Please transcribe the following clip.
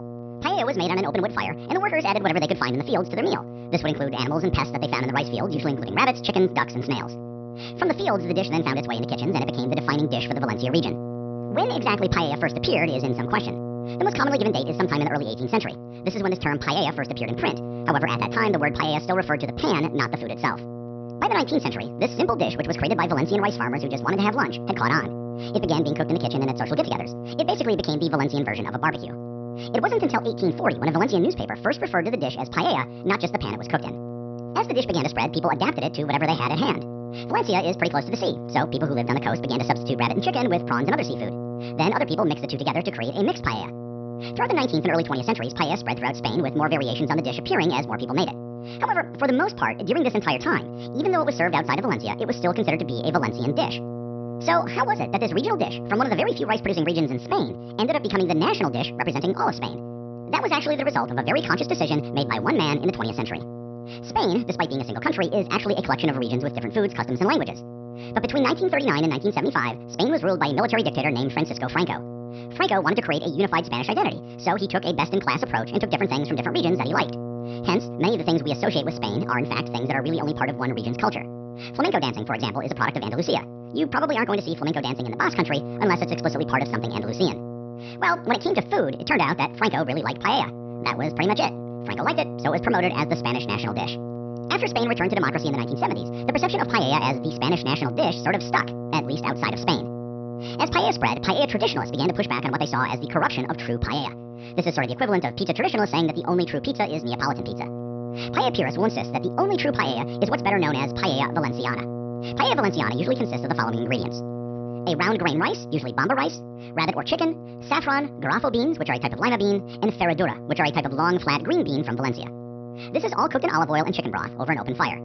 Paella was made on an open wood fire, and the workers added whatever they could find in the fields to their meal. This would include animals and pests that they found in the rice fields, usually including rabbits, chickens, ducks, and snails. From the fields, the dish then found its way into kitchens, and it became the defining dish for the Valencia region. When exactly paella first appeared is in some question. The most commonly given date is sometime in the early 18th century. This is when the term paella first appeared in print. However, at that time, the word paella still referred to the pan, not the food itself. By the 19th century, this simple dish, which was created by Valencian rice farmers who just wanted to have lunch, had caught on. It began being cooked in the kitchen and at social get togethers. It basically became the Valencian version of a barbecue. It wasn't until 1840 when a Valencian newspaper first referred to the dish as paella, not just the pan it was cooked in. As the dish began to spread, people adapted it to whatever they had at hand. Valencia is pretty close to the sea, so people who lived on the coast began to substitute rabbit and chicken with prawns and other seafood. Then other people mixed the two together to create a mixed paella. Throughout the 19th and early 20th centuries, paella spread throughout Spain with more variations on the dish appearing as more people made it. However, for the most part, during this entire time, even though it was served outside of Valencia, it was still considered to be a Valencian dish. So, how was it that this regional dish from one of the very few rice producing regions in Spain ended up becoming the national dish representing all of Spain? That was actually the result of a very conscious decision made by one man in the 20th century. Spain, despite being a single country, is actually a collection of regions with different foods, customs, and languages. But between 1939 and 1975, Spain was ruled by a military dictator named Francisco Franco. Franco wanted to create a unified Spanish identity, so he took a best-in-class approach and took different things from different regions that he liked. Hence, many of the things we associate with Spain are, in fact, things that are really only part of one region's culture. Flamenco dancing, for example, is a product of Andalusia. You probably aren't going to see flamenco dancing in the Basque Country unless it's explicitly part of something Andalusian. Well, when it came to food, it turned out that Franco really liked paella. That was pretty much it. Franco liked it, so it was promoted as the Spanish national dish. After Spain returned to democracy in the 1970s, the perception of paella as the Spanish national dish sort of stuck, at least outside of Spain. As paella spread, paella traditionalists began to push back on what they saw as the corruption of true paella. This is sort of the equivalent of pizza traditionalists saying that the only true pizza is Neapolitan pizza. Paella purists will insist that the only true paella is what's better known as paella valenciana. Paella valenciana usually consists of the following ingredients a round grain rice, usually bomba rice, rabbit or chicken, Saffron, garofo beans, which are a type of lima bean, and ferradura, which are a type of long, flat green bean from Valencia. This is all cooked in olive oil and chicken broth over an open fire.